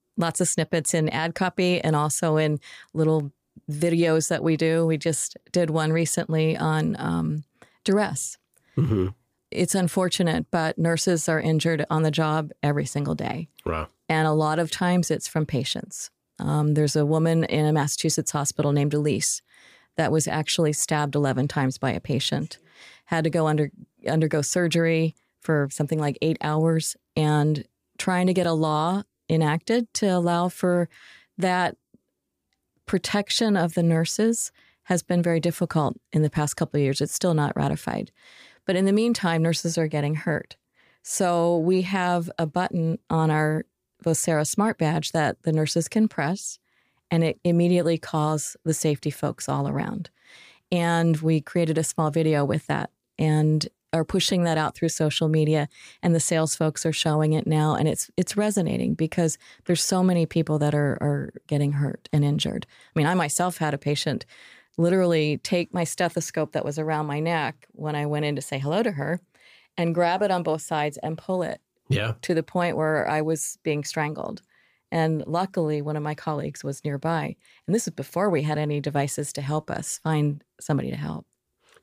Lots of snippets in ad copy and also in little videos that we do. We just did one recently on um, duress. Mm-hmm. It's unfortunate, but nurses are injured on the job every single day, wow. and a lot of times it's from patients. Um, there's a woman in a Massachusetts hospital named Elise that was actually stabbed eleven times by a patient. Had to go under undergo surgery for something like eight hours, and trying to get a law enacted to allow for that protection of the nurses has been very difficult in the past couple of years. It's still not ratified. But in the meantime nurses are getting hurt. So we have a button on our Vocera smart badge that the nurses can press and it immediately calls the safety folks all around. And we created a small video with that and are pushing that out through social media and the sales folks are showing it now and it's it's resonating because there's so many people that are are getting hurt and injured. I mean I myself had a patient literally take my stethoscope that was around my neck when I went in to say hello to her and grab it on both sides and pull it yeah. to the point where I was being strangled. And luckily one of my colleagues was nearby. And this is before we had any devices to help us find somebody to help.